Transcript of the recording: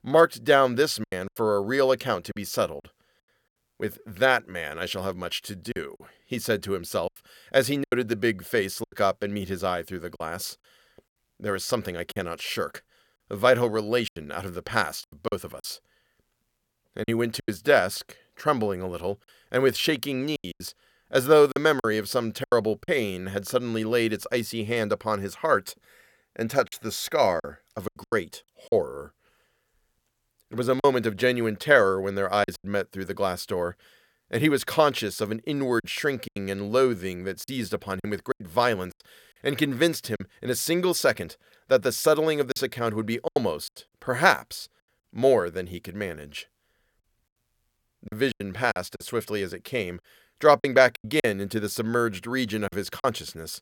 marked down this man for a real account to be settled. With that man I shall have much to do," he said to himself, as he noted the big face look up and meet his eye through the glass. "There is something I cannot shirk, a vital relation out of the past of both of us." And he went to his desk, trembling a little, and with shaking knees, as though the memory of some terrible pain had suddenly laid its icy hand upon his heart and touched the scar of a great horror. It was a moment of genuine terror when their eyes had met through the glass door, and he was conscious of an inward shrinking and loathing that seized upon him with great violence and convinced him in a single second that the settling of this account would be almost, perhaps, more than he could manage. The vision passed as swiftly as it came, dropping back again into the submerged region of his consciousness,